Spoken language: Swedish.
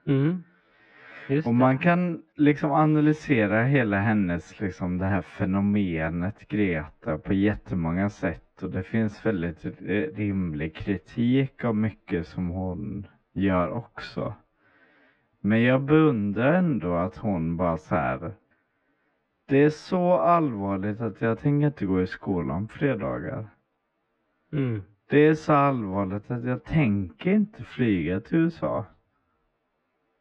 Mm. Och det. man kan liksom analysera hela hennes, liksom, det här fenomenet Greta på jättemånga sätt, och det finns väldigt rimlig kritik och mycket som hon gör också. Men jag beundrar ändå att hon bara så här, det är så allvarligt att jag tänker inte gå i skolan fredagar. Mm. Det är så allvarligt att jag tänker inte flyga till USA.